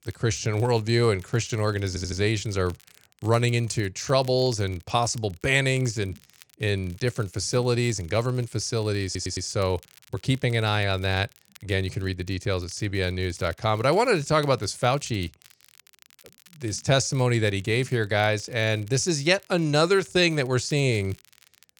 the christian worldview and christian organizations are running into troubles and possible bannings and in, in different facilities and government facilities so we're keeping an eye on that again you can read the details at cbnnews.com but i wanted to talk about this fauci this testimony that he gave here guys and this is yet another thing that we're seeing